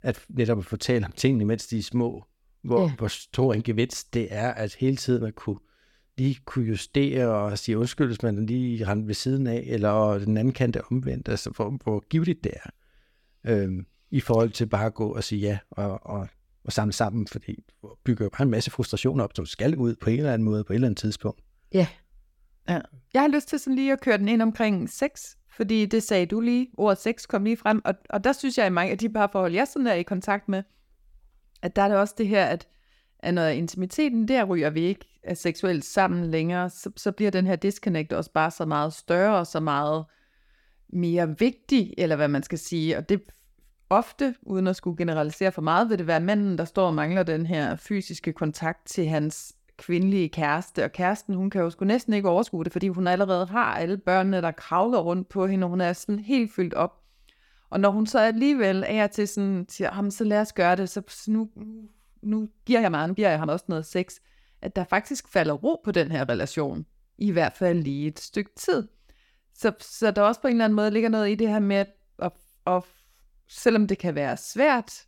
at netop at fortælle om tingene, mens de er små, hvor, yeah. hvor stor en gevinst det er, at hele tiden at kunne, lige kunne justere og sige undskyld, hvis man lige rent ved siden af, eller den anden kant er omvendt, altså, for, hvor givet det er, øh, i forhold til bare at gå og sige ja, og... og og samle sammen, fordi du bygger bare en masse frustrationer op, som skal ud på en eller anden måde, på et eller andet tidspunkt. Yeah. Ja. Jeg har lyst til sådan lige at køre den ind omkring sex, fordi det sagde du lige, ordet sex kom lige frem, og, og der synes jeg, i mange af de par forhold, jeg sådan der, er i kontakt med, at der er det også det her, at, at når intimiteten der ryger vi ikke, er seksuelt sammen længere, så, så, bliver den her disconnect også bare så meget større, og så meget mere vigtig, eller hvad man skal sige, og det Ofte, uden at skulle generalisere for meget, vil det være manden, der står og mangler den her fysiske kontakt til hans kvindelige kæreste, og kæresten, hun kan jo sgu næsten ikke overskue det, fordi hun allerede har alle børnene, der kravler rundt på hende, og hun er sådan helt fyldt op. Og når hun så alligevel er til sådan, til ham, så lad os gøre det, så nu, nu giver jeg meget, nu giver jeg ham også noget sex, at der faktisk falder ro på den her relation, i hvert fald lige et stykke tid. Så, så der også på en eller anden måde ligger noget i det her med at, at selvom det kan være svært,